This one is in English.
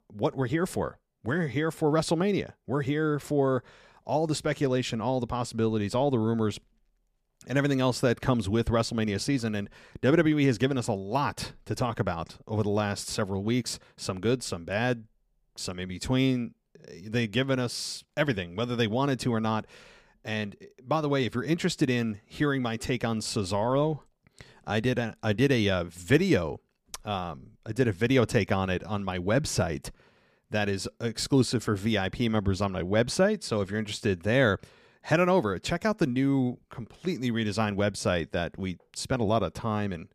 what we're here for. We're here for WrestleMania. We're here for all the speculation, all the possibilities, all the rumors. And everything else that comes with WrestleMania season, and WWE has given us a lot to talk about over the last several weeks. Some good, some bad, some in between. They've given us everything, whether they wanted to or not. And by the way, if you're interested in hearing my take on Cesaro, I did a, I did a, a video, um, I did a video take on it on my website that is exclusive for VIP members on my website. So if you're interested, there. Head on over, check out the new completely redesigned website that we spent a lot of time and,